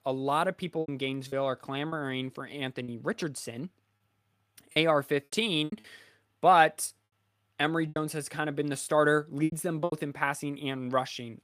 A lot of people in Gainesville are clamoring for Anthony Richardson, AR15, but Emory Jones has kind of been the starter, leads them both in passing and rushing.